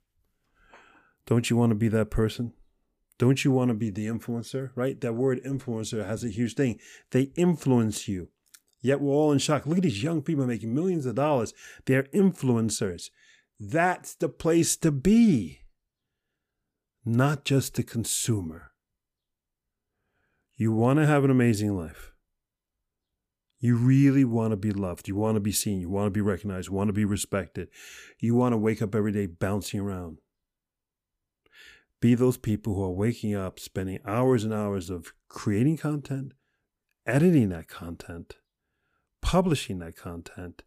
Don't you want to be that person? Don't you want to be the influencer, right? That word influencer has a huge thing. They influence you. Yet we're all in shock. Look at these young people making millions of dollars. They're influencers. That's the place to be. Not just a consumer. You want to have an amazing life. You really want to be loved. You want to be seen. You want to be recognized. You want to be respected. You want to wake up every day bouncing around. Be those people who are waking up spending hours and hours of creating content, editing that content. Publishing that content,